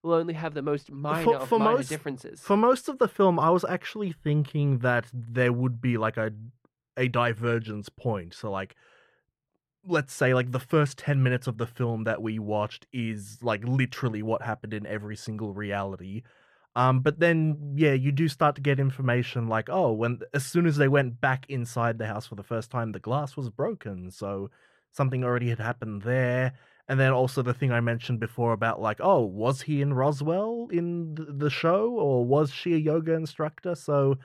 We'll only have the most minor, for, of for minor most, differences. For most of the film, I was actually thinking that there would be, like, a, a divergence point. So, like, Let's say, like, the first 10 minutes of the film that we watched is like literally what happened in every single reality. Um, but then, yeah, you do start to get information like, oh, when, as soon as they went back inside the house for the first time, the glass was broken. So something already had happened there. And then also the thing I mentioned before about like, oh, was he in Roswell in the show or was she a yoga instructor? So